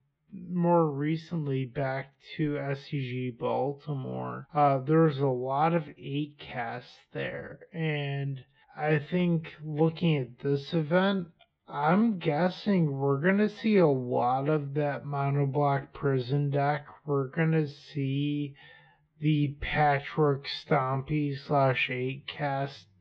more recently back to SCG Baltimore, uh, there there's a lot of eight casts there. And I think looking at this event, I'm guessing we're gonna see a lot of that monoblock prison deck. We're gonna see the patchwork stompy slash eight cast